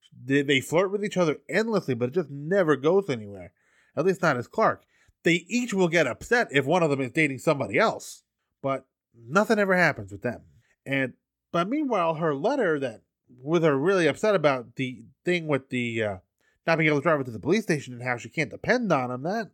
They flirt with each other endlessly, but it just never goes anywhere. At least not as Clark. They each will get upset if one of them is dating somebody else, but nothing ever happens with them. And but meanwhile, her letter that was her really upset about the thing with the. Uh, not being able to drive her to the police station and how she can't depend on him—that